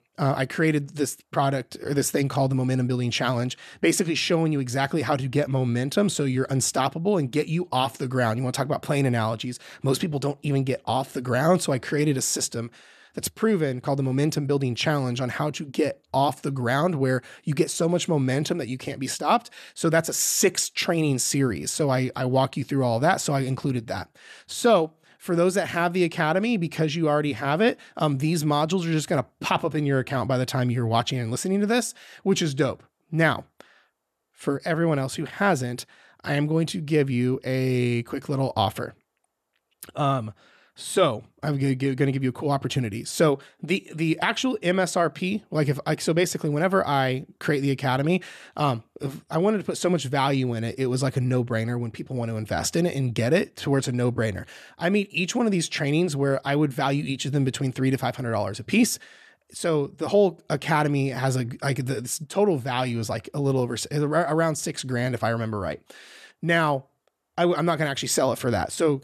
I created this product or this thing called the momentum building challenge, basically showing you exactly how to get momentum. So you're unstoppable and get you off the ground. You want to talk about playing analogies. Most people don't even get off the ground. So I created a system that's proven called the Momentum Building Challenge on how to get off the ground where you get so much momentum that you can't be stopped. So that's a six training series. So I, I walk you through all of that. So I included that. So for those that have the academy, because you already have it, um, these modules are just gonna pop up in your account by the time you're watching and listening to this, which is dope. Now, for everyone else who hasn't, I am going to give you a quick little offer. Um so I'm g- g- going to give you a cool opportunity. So the, the actual MSRP, like if I, so basically whenever I create the Academy, um, if I wanted to put so much value in it. It was like a no brainer when people want to invest in it and get it towards a no brainer. I meet each one of these trainings where I would value each of them between three to $500 a piece. So the whole Academy has a like the total value is like a little over around six grand if I remember right now, I, I'm not going to actually sell it for that. So